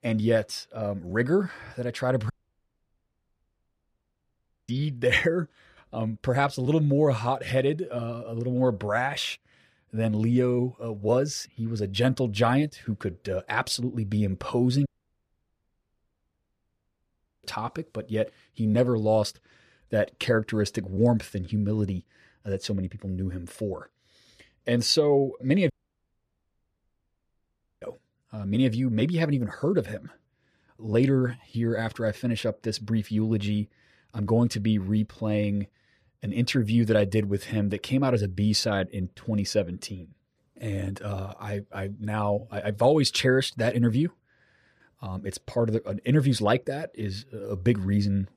and yet um, rigor that I try to bring succeed there. Um, perhaps a little more hot headed, uh, a little more brash. Than Leo uh, was. He was a gentle giant who could uh, absolutely be imposing topic, but yet he never lost that characteristic warmth and humility uh, that so many people knew him for. And so many of Leo. Uh, many of you maybe haven't even heard of him. Later here, after I finish up this brief eulogy, I'm going to be replaying. An interview that I did with him that came out as a B side in 2017, and uh, I, I now I, I've always cherished that interview. Um, it's part of the uh, interviews like that is a big reason